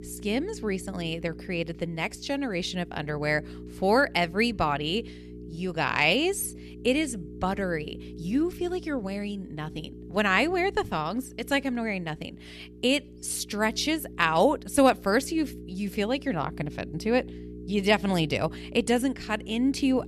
skims recently they're created the next generation of underwear for everybody you guys it is buttery you feel like you're wearing nothing when i wear the thongs it's like i'm wearing nothing it stretches out so at first you you feel like you're not going to fit into it you definitely do it doesn't cut into you